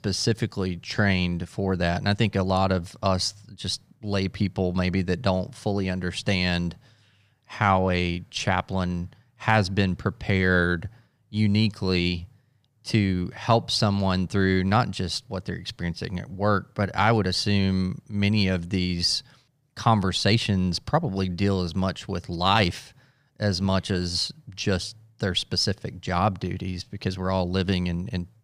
trained for that and i think a lot of us just lay people maybe that don't fully understand how a chaplain has been prepared uniquely to help someone through not just what they're experiencing at work, but I would assume many of these conversations probably deal as much with life as much as just their specific job duties, because we're all living in, in